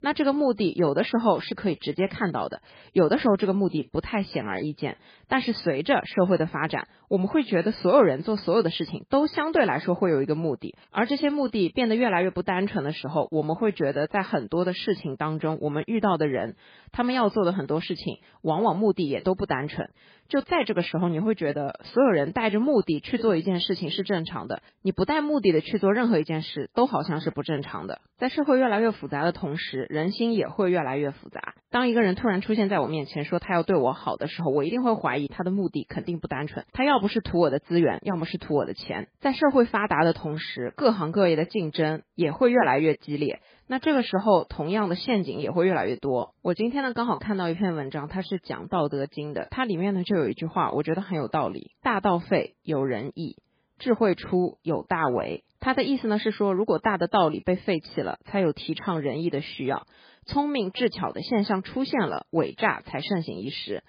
那这个目的有的时候是可以直接看到的，有的时候这个目的不太显而易见。但是随着社会的发展，我们会觉得所有人做所有的事情都相对来说会有一个目的，而这些目的变得越来越不单纯的时候，我们会觉得在很多的事情当中，我们遇到的人，他们要做的很多事情。往往目的也都不单纯，就在这个时候，你会觉得所有人带着目的去做一件事情是正常的，你不带目的的去做任何一件事，都好像是不正常的。在社会越来越复杂的同时，人心也会越来越复杂。当一个人突然出现在我面前说他要对我好的时候，我一定会怀疑他的目的肯定不单纯，他要不是图我的资源，要么是图我的钱。在社会发达的同时，各行各业的竞争。也会越来越激烈，那这个时候，同样的陷阱也会越来越多。我今天呢，刚好看到一篇文章，它是讲《道德经》的，它里面呢就有一句话，我觉得很有道理：大道废，有仁义；智慧出，有大为。它的意思呢是说，如果大的道理被废弃了，才有提倡仁义的需要；聪明智巧的现象出现了，伪诈才盛行一时